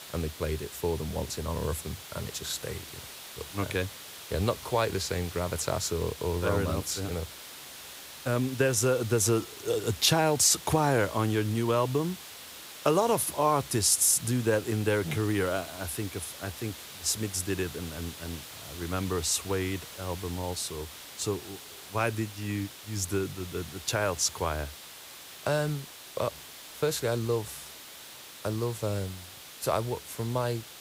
and they played it for them once in honor of them and it just stayed you know but, um, okay yeah not quite the same gravitas or, or romance enough, yeah. you know um, there's a there's a, a, a child's choir on your new album. A lot of artists do that in their career. I, I think of I think the Smiths did it, and, and, and I remember a Suede album also. So why did you use the the the, the child's choir? Um, uh, firstly, I love I love um, so I walk from my